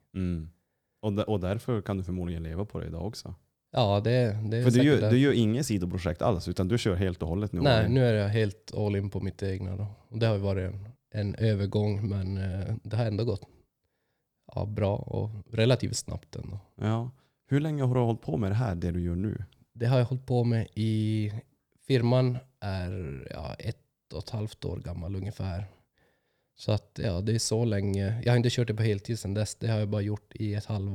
Mm. Och, där, och därför kan du förmodligen leva på det idag också. Ja, det, det är För säkert. Du gör, gör inget sidoprojekt alls, utan du kör helt och hållet. nu Nej, nu är jag helt all in på mitt egna. Då. Det har ju varit en, en övergång, men det har ändå gått ja bra och relativt snabbt ändå. Ja. Hur länge har du hållit på med det här? Det du gör nu? Det har jag hållit på med i firman är ja, ett och ett halvt år gammal ungefär. Så att ja, det är så länge. Jag har inte kört det på heltid sen dess. Det har jag bara gjort i ett